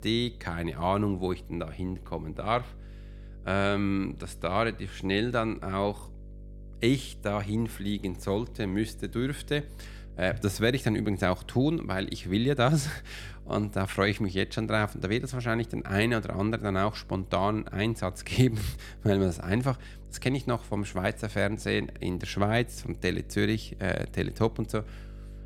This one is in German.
keine Ahnung, wo ich denn dahin kommen ähm, dass da hinkommen darf, Das da relativ schnell dann auch ich da hinfliegen sollte, müsste, dürfte. Das werde ich dann übrigens auch tun, weil ich will ja das und da freue ich mich jetzt schon drauf und da wird es wahrscheinlich den einen oder anderen dann auch spontan Einsatz geben, weil man das einfach, das kenne ich noch vom Schweizer Fernsehen in der Schweiz, vom Tele Zürich, äh, Teletop und so,